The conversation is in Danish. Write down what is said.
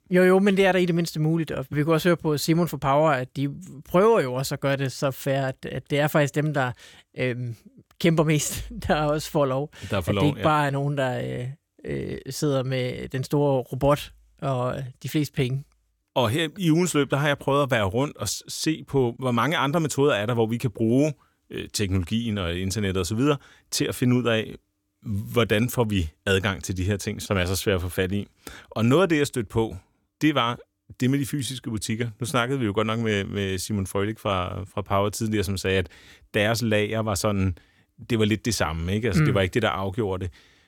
Jo, jo, men det er der i det mindste muligt, og vi kunne også høre på Simon for Power, at de prøver jo også at gøre det så færdigt, at det er faktisk dem, der øh, kæmper mest, der også får lov, der får at lov, det ikke ja. bare er nogen, der øh, sidder med den store robot og de fleste penge. Og her i ugens løb, der har jeg prøvet at være rundt og se på, hvor mange andre metoder er der, hvor vi kan bruge øh, teknologien og internet og så videre, til at finde ud af, hvordan får vi adgang til de her ting, som er så svære at få fat i. Og noget af det, jeg stødte på, det var det med de fysiske butikker. Nu snakkede vi jo godt nok med, med Simon Frølik fra, fra Power tidligere, som sagde, at deres lager var sådan, det var lidt det samme. Ikke? Altså, mm. Det var ikke det, der afgjorde det.